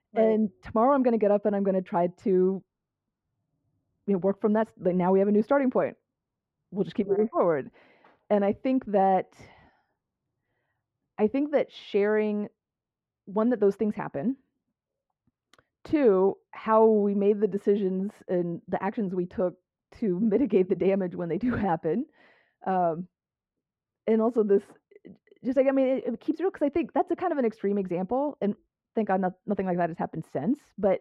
and tomorrow i'm going to get up and i'm going to try to you know work from that like now we have a new starting point we'll just keep sure. moving forward and i think that i think that sharing one that those things happen two how we made the decisions and the actions we took to mitigate the damage when they do happen um, and also this just like i mean it, it keeps it real because i think that's a kind of an extreme example and Think God, not, nothing like that has happened since. But